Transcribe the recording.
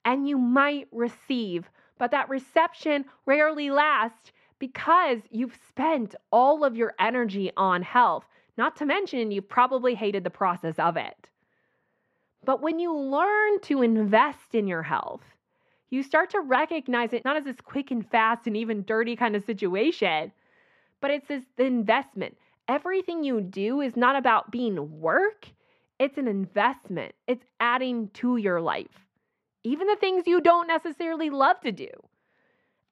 And you might receive, but that reception rarely lasts because you've spent all of your energy on health, not to mention you've probably hated the process of it. But when you learn to invest in your health, you start to recognize it not as this quick and fast and even dirty kind of situation, but it's this investment. Everything you do is not about being work, it's an investment. It's adding to your life, even the things you don't necessarily love to do.